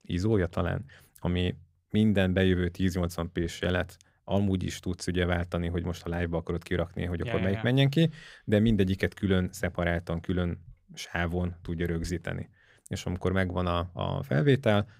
izója talán, ami minden bejövő 1080p-s jelet amúgy is tudsz ugye váltani, hogy most a live-ba akarod kirakni, hogy yeah, akkor melyik yeah. menjen ki, de mindegyiket külön, szeparáltan, külön sávon tudja rögzíteni. És amikor megvan a, a felvétel,